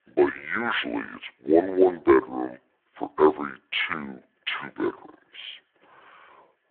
but usually it's one one bedroom for every two two bedrooms